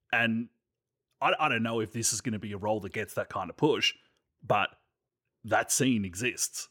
and I, I don't know if this is going to be a role that gets that kind of push, but that scene exists.